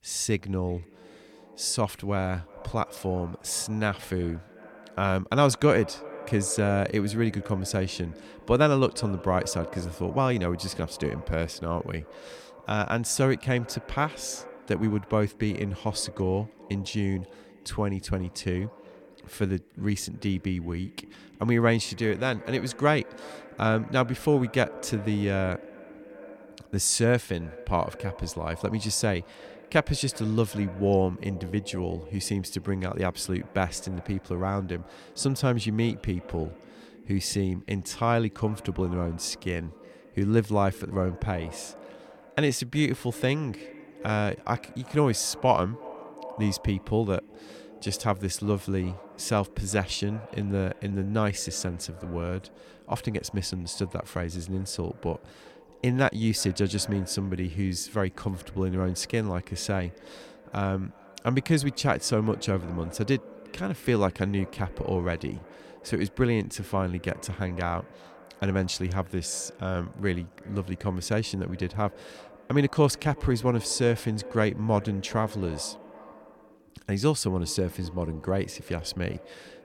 signal, software platform snafu, um, and I was gutted because uh, it was a really good conversation. But then I looked on the bright side because I thought, well, you know, we're just gonna have to do it in person, aren't we? Uh, and so it came to pass that we would both be in Hossegor in June 2022 for the recent DB week, and we arranged to do it then, and it was great. Um, now, before we get to the uh, the surfing part of Kappa's life. Let me just say, Kappa's just a lovely, warm individual who seems to bring out the absolute best in the people around him. Sometimes you meet people who seem entirely comfortable in their own skin, who live life at their own pace, and it's a beautiful thing. Uh, I c- you can always spot them these people that just have this lovely self-possession in the in the nicest sense of the word. Often gets misunderstood that phrase as an insult, but. In that usage, I just mean somebody who's very comfortable in their own skin, like I say. Um, and because we chatted so much over the months, I did kind of feel like I knew Keppa already. So it was brilliant to finally get to hang out and eventually have this um, really lovely conversation that we did have. I mean, of course, Keppa is one of surfing's great modern travelers. And he's also one of surfing's modern greats, if you ask me.